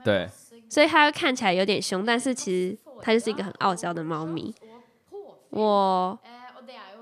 对。所以它看起来有点凶，但是其实它就是一个很傲娇的猫咪。我